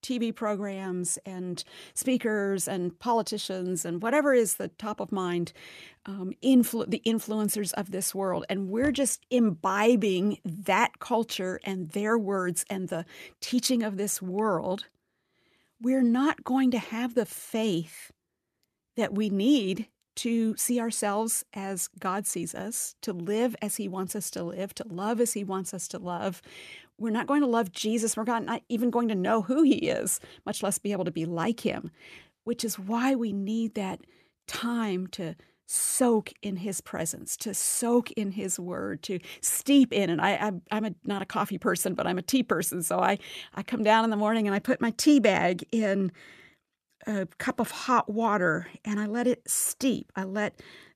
TV programs and speakers and politicians and whatever is the top of mind, um, influ- the influencers of this world, and we're just imbibing that culture and their words and the teaching of this world. We're not going to have the faith that we need to see ourselves as God sees us, to live as He wants us to live, to love as He wants us to love. We're not going to love Jesus. We're not even going to know who He is, much less be able to be like Him, which is why we need that time to. Soak in His presence, to soak in His Word, to steep in. And I, I'm a, not a coffee person, but I'm a tea person. So I, I come down in the morning and I put my tea bag in a cup of hot water and I let it steep. I let